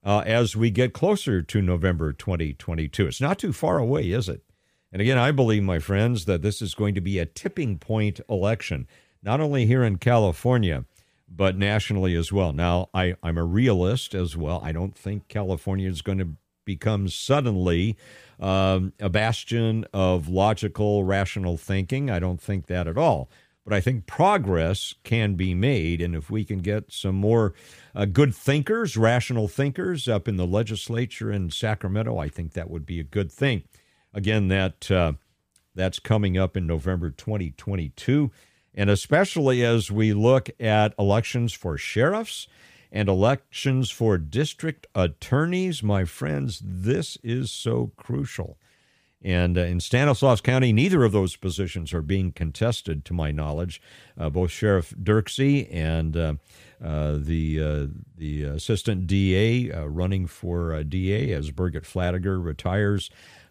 uh, as we get closer to November 2022? It's not too far away, is it? And again, I believe, my friends, that this is going to be a tipping point election, not only here in California but nationally as well. now I am a realist as well. I don't think California is going to become suddenly um, a bastion of logical rational thinking. I don't think that at all. But I think progress can be made. And if we can get some more uh, good thinkers, rational thinkers up in the legislature in Sacramento, I think that would be a good thing. Again, that uh, that's coming up in November 2022. And especially as we look at elections for sheriffs and elections for district attorneys, my friends, this is so crucial. And uh, in Stanislaus County, neither of those positions are being contested, to my knowledge. Uh, both Sheriff Dirksey and uh, uh, the, uh, the assistant DA uh, running for uh, DA as Birgit Flatiger retires,